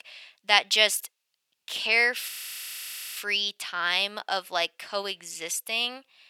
that just carefree time of like coexisting